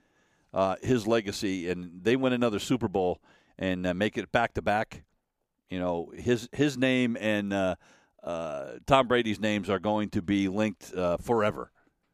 his legacy. And they win another Super Bowl and uh, make it back to back you know his his name and uh, uh, Tom Brady's names are going to be linked uh, forever